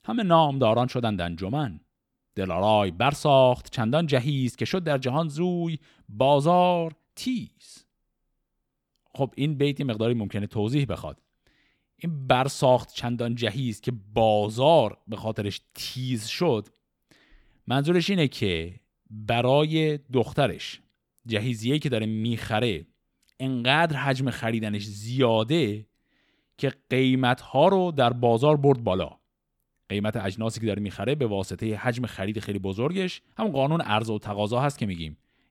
همه نامداران شدند انجمن دلارای برساخت چندان جهیز که شد در جهان زوی بازار تیز خب این بیتی مقداری ممکنه توضیح بخواد این برساخت چندان جهیز که بازار به خاطرش تیز شد منظورش اینه که برای دخترش جهیزیه که داره میخره انقدر حجم خریدنش زیاده که قیمت ها رو در بازار برد بالا قیمت اجناسی که داره میخره به واسطه حجم خرید خیلی بزرگش همون قانون عرضه و تقاضا هست که میگیم